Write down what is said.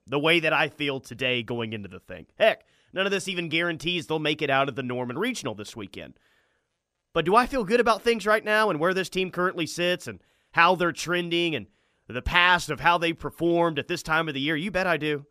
the way that I feel today going into the thing. Heck, none of this even guarantees they'll make it out of the Norman Regional this weekend. But do I feel good about things right now and where this team currently sits and how they're trending and the past of how they performed at this time of the year? You bet I do.